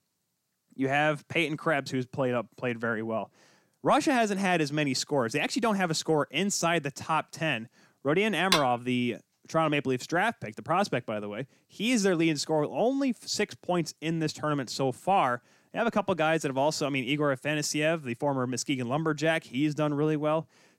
You have Peyton Krebs who's played up, played very well. Russia hasn't had as many scores. They actually don't have a score inside the top ten. Rodian Amarov, the Toronto Maple Leafs draft pick, the prospect, by the way, he's their leading scorer with only six points in this tournament so far. They have a couple of guys that have also, I mean, Igor Afanasyev, the former Muskegon Lumberjack, he's done really well.